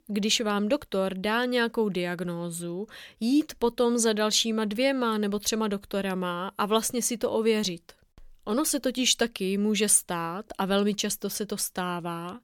když vám doktor dá nějakou diagnózu, jít potom za dalšíma dvěma nebo třema doktorama a vlastně si to ověřit. Ono se totiž taky může stát a velmi často se to stává,